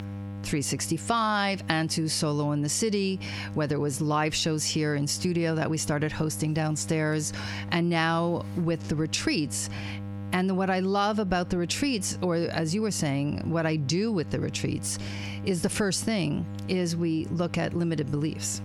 and to solo in the city whether it was live shows here in studio that we started hosting downstairs and now with the retreats and what I love about the retreats, or as you were saying, what I do with the retreats, is the first thing is we look at limited beliefs.